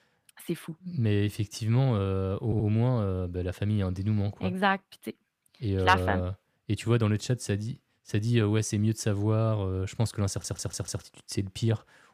C'est fou. Mais effectivement, euh, au moins, euh, ben, la famille a un dénouement. Quoi. Exact. Puis, et, Puis, euh, la femme. Euh, Et tu vois, dans le chat, ça dit, ça dit euh, Ouais, c'est mieux de savoir. Euh, je pense que l'incertitude, c'est le pire.